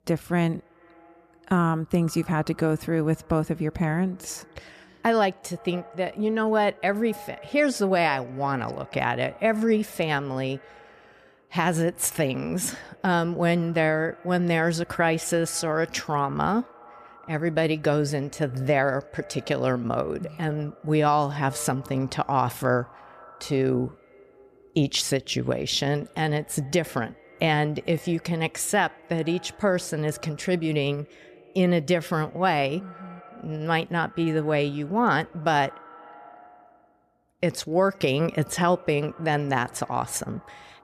different um, things you've had to go through with both of your parents? I like to think that, you know what? Every fa- Here's the way I want to look at it every family has its things um, when there when there's a crisis or a trauma everybody goes into their particular mode mm-hmm. and we all have something to offer to each situation and it's different and if you can accept that each person is contributing in a different way mm-hmm. might not be the way you want but it's working, it's helping, then that's awesome.